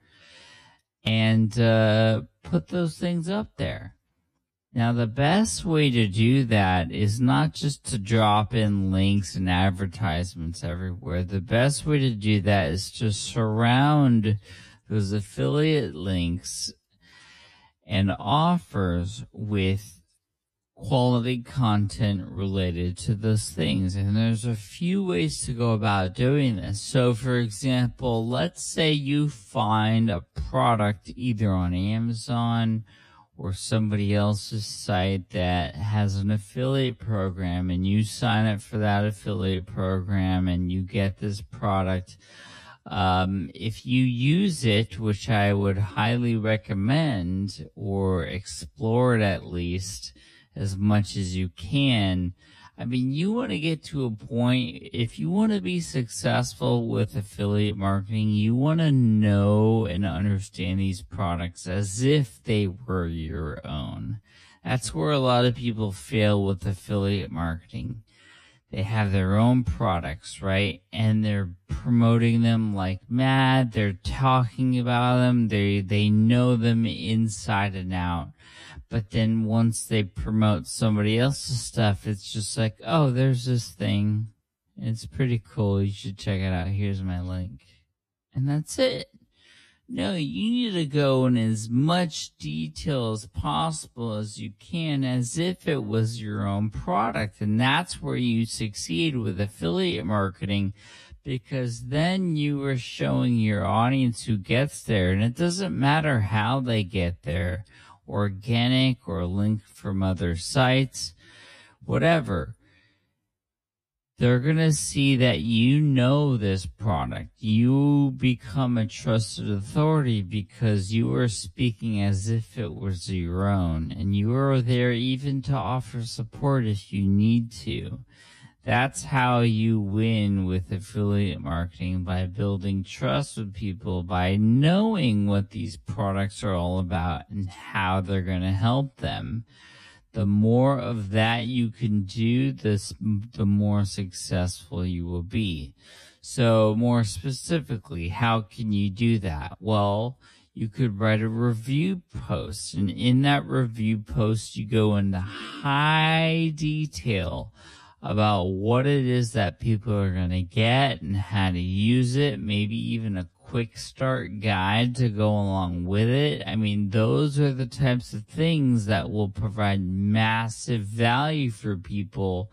and uh, put those things up there. Now, the best way to do that is not just to drop in links and advertisements everywhere. The best way to do that is to surround those affiliate links and offers with. Quality content related to those things. And there's a few ways to go about doing this. So, for example, let's say you find a product either on Amazon. Or somebody else's site that has an affiliate program, and you sign up for that affiliate program and you get this product. Um, if you use it, which I would highly recommend, or explore it at least as much as you can, I mean, you want to get to a point. If you want to be successful with affiliate marketing, you want to know and understand these products as if they were your own. That's where a lot of people fail with affiliate marketing. They have their own products, right? And they're promoting them like mad. They're talking about them. They, they know them inside and out. But then once they promote somebody else's stuff, it's just like, oh, there's this thing. It's pretty cool. You should check it out. Here's my link. And that's it. No, you need to go in as much detail as possible as you can, as if it was your own product. And that's where you succeed with affiliate marketing because then you are showing your audience who gets there. And it doesn't matter how they get there organic or linked from other sites, whatever. They're going to see that you know this product. You become a trusted authority because you are speaking as if it was your own and you are there even to offer support if you need to. That's how you win with affiliate marketing by building trust with people, by knowing what these products are all about and how they're going to help them. The more of that you can do, the, s- the more successful you will be. So, more specifically, how can you do that? Well, you could write a review post, and in that review post, you go into high detail about what it is that people are going to get and how to use it, maybe even a quick start guide to go along with it. I mean, those are the types of things that will. Will provide massive value for people,